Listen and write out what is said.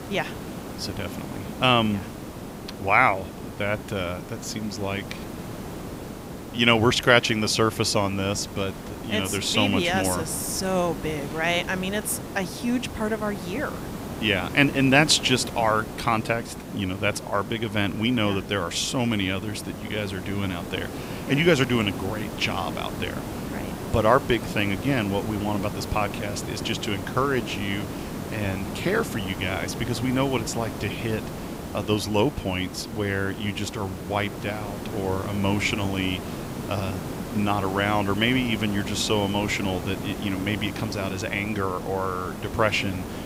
Yeah. So definitely. Um, yeah. Wow, that uh, that seems like you know we're scratching the surface on this, but you it's, know there's so VBS much more. Is so big, right? I mean, it's a huge part of our year. Yeah, and and that's just our context. You know, that's our big event. We know yeah. that there are so many others that you guys are doing out there, yeah. and you guys are doing a great job out there. Right. But our big thing again, what we want about this podcast is just to encourage you and care for you guys because we know what it's like to hit. Uh, those low points where you just are wiped out or emotionally uh, not around or maybe even you're just so emotional that it, you know maybe it comes out as anger or depression